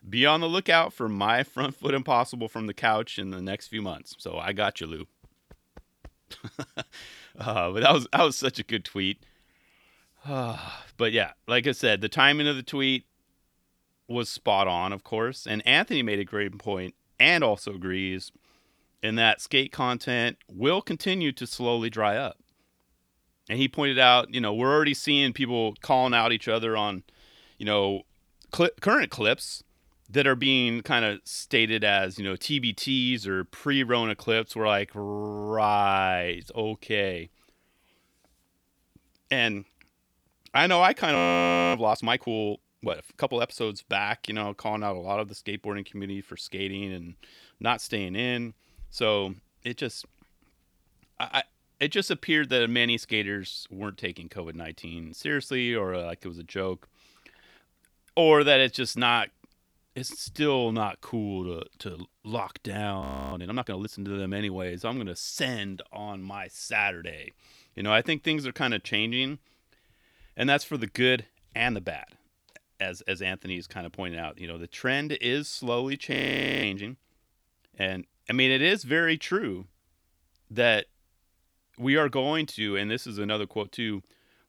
be on the lookout for my front foot impossible from the couch in the next few months. So I got you, Lou. uh But that was that was such a good tweet. Uh, but yeah, like I said, the timing of the tweet was spot on, of course. And Anthony made a great point and also agrees in that skate content will continue to slowly dry up. And he pointed out, you know, we're already seeing people calling out each other on, you know, cl- current clips that are being kind of stated as, you know, TBTs or pre Rona clips were like, right, okay. And I know I kind of lost my cool what, a f- couple episodes back, you know, calling out a lot of the skateboarding community for skating and not staying in. So it just I, I it just appeared that many skaters weren't taking COVID nineteen seriously or uh, like it was a joke. Or that it's just not it's still not cool to to lock down and I'm not gonna listen to them anyways. I'm gonna send on my Saturday. You know, I think things are kinda changing and that's for the good and the bad, as as Anthony's kinda pointed out. You know, the trend is slowly changing and I mean it is very true that we are going to and this is another quote too